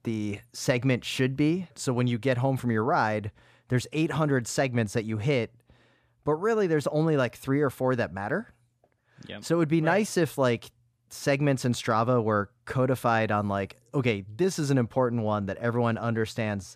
the segment should be. So when you get home from your ride, there's 800 segments that you hit, but really there's only like three or four that matter. Yeah. So it would be right. nice if like segments in Strava were codified on like okay this is an important one that everyone understands